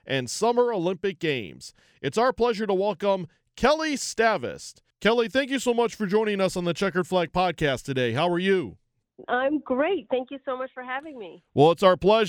and Summer Olympic Games. It's our pleasure to welcome Kelly Stavist. Kelly, thank you so much for joining us on the Checkered Flag podcast today. How are you? i'm great thank you so much for having me well it's our